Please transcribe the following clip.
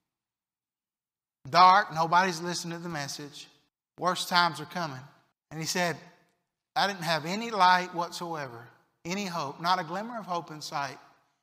Dark, nobody's listening to the message. Worst times are coming. And he said, I didn't have any light whatsoever, any hope, not a glimmer of hope in sight,